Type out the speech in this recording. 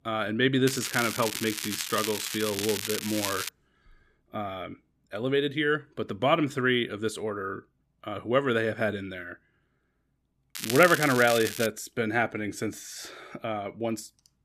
uh, and maybe this has kind of helped make these struggles feel a little bit more um, elevated here but the bottom three of this order uh, whoever they have had in there whatever kind of rally that's been happening since uh, once